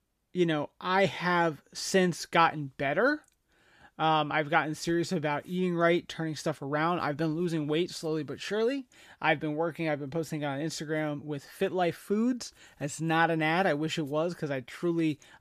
you know i have since gotten better um, i've gotten serious about eating right turning stuff around i've been losing weight slowly but surely i've been working i've been posting on instagram with fit life foods it's not an ad i wish it was because i truly